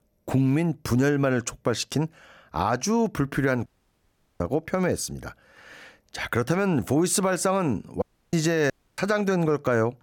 국민 분열만을 촉발시킨 아주 불필요한 투표였다고 표명했습니다. 자 그렇다면 보이스 발상은 완전 이제 사장된 걸까요?